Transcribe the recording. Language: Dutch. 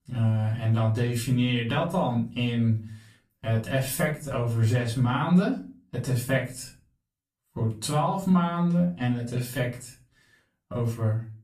Uh, en dan defineer je dat dan in het effect over zes maanden, het effect voor twaalf maanden en het effect over